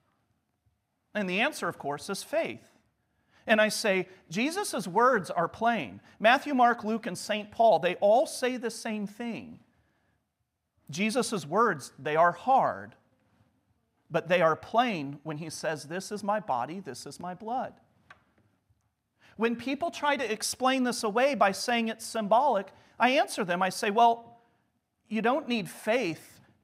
And the answer, of course, is faith. And I say, Jesus' words are plain. Matthew, Mark, Luke, and St. Paul, they all say the same thing. Jesus' words, they are hard, but they are plain when he says, This is my body, this is my blood. When people try to explain this away by saying it's symbolic, I answer them, I say, Well, you don't need faith